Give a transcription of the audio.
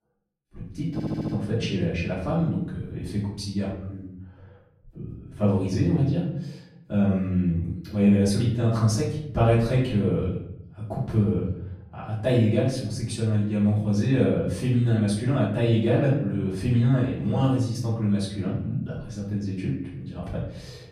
plus petite en fait mmh. chez la chez la femme, donc euh, effet coupe cigare plus euh, favorisé, on va dire. Euh, ouais, mmh. Il y avait la solité intrinsèque. Il paraîtrait que à coupe euh, à taille égale, si on sectionne un ligament croisé, euh, féminin et masculin, à taille égale, le féminin est moins résistant que le masculin, d'après mmh. bah certaines études, tu me diras après.